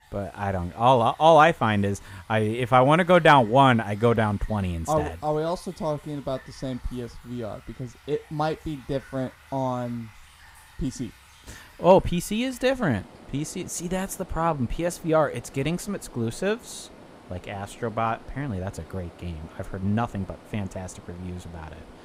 But I don't all, all I find is I if I want to go down 1, I go down 20 instead. Are, are we also talking about the same PSVR because it might be different on PC. Oh, PC is different. PC see that's the problem PSVR it's getting some exclusives like AstroBot. apparently that's a great game i've heard nothing but fantastic reviews about it